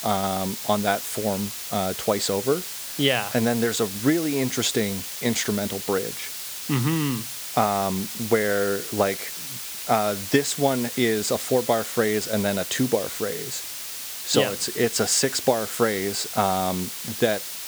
um, on that form uh, twice over. Yeah. And then there's a really interesting instrumental bridge, mm-hmm. um, where like uh, this one is a four-bar phrase and then a two-bar phrase, so yeah. it's it's a six-bar phrase um, that,